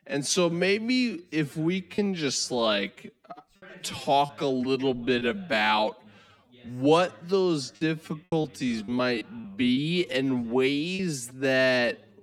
and so maybe if we can just like talk a little bit about what those difficulties might be and ways that